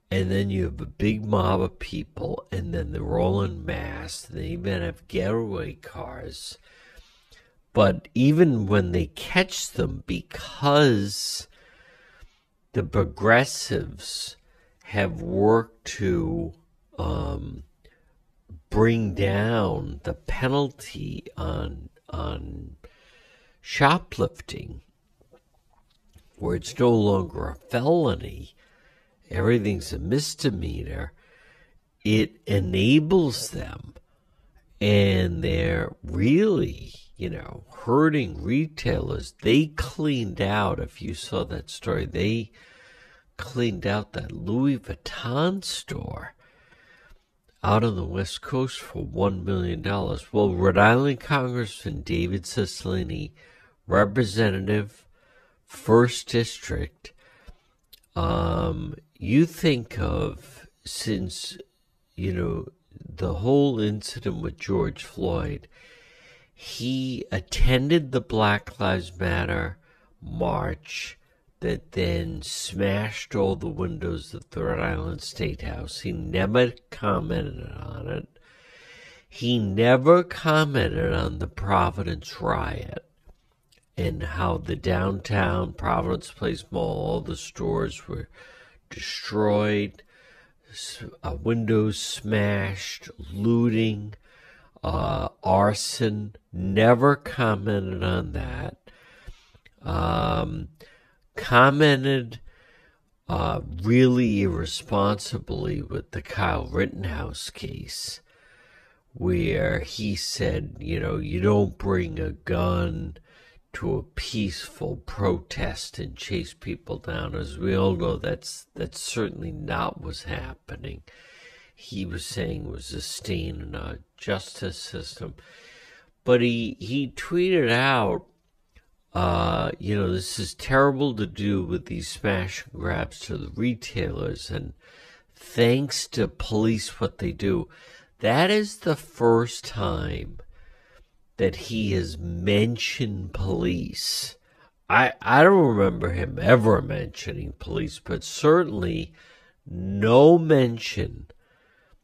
and then you have a big mob of people and then they're all in mass and they even have getaway cars but even when they catch them because the progressives have worked to um, bring down the penalty on on shoplifting where it's no longer a felony everything's a misdemeanor it enables them and they're really you know hurting retailers they cleaned out if you saw that story they cleaned out that Louis Vuitton store out on the West Coast for one million dollars. Well, Rhode Island Congressman David cicilline representative, first district, um, you think of since you know, the whole incident with George Floyd, he attended the Black Lives Matter march that then smashed all the windows of the Rhode Island State House. He never commented on it. He never commented on the Providence riot and how the downtown, Providence Place Mall, all the stores were destroyed. Windows smashed, looting, uh, arson. Never commented on that. Um, commented uh, really irresponsibly with the Kyle Rittenhouse case, where he said, "You know, you don't bring a gun to a peaceful protest and chase people down." As we all know, that's that's certainly not what's happening. He was saying it was a stain in our justice system, but he, he tweeted out. Uh, you know, this is terrible to do with these smash and grabs to the retailers, and thanks to police what they do, that is the first time that he has mentioned police. I, I don't remember him ever mentioning police, but certainly no mention